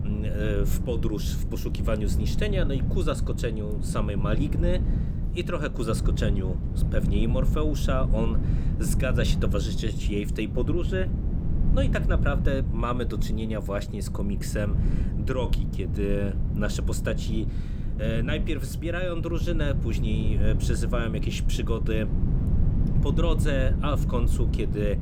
w podróż w poszukiwaniu zniszczenia. No i ku zaskoczeniu samej maligny. I trochę ku zaskoczeniu pewnie i Morfeusza, on zgadza się towarzyszyć jej w tej podróży, no i tak naprawdę mamy do czynienia właśnie z komiksem drogi, kiedy nasze postaci najpierw zbierają drużynę, później przezywają jakieś przygody po drodze, a w końcu, kiedy